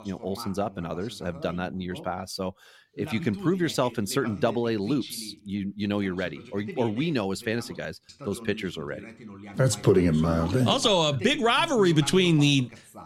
You know, Olsen's up, and others have done that in years past. So, if you can prove yourself in certain Double A loops, you you know you're ready. Or, or we know as fantasy guys, those pitchers are ready. That's putting it mildly. Eh? Also, a big rivalry between the